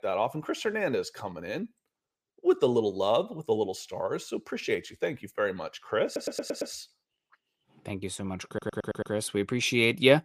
that off. And Chris Hernandez coming in with the little love, with the little stars. So appreciate you. Thank you very much, Chris. Thank you so much, Chris. We appreciate you. Uh,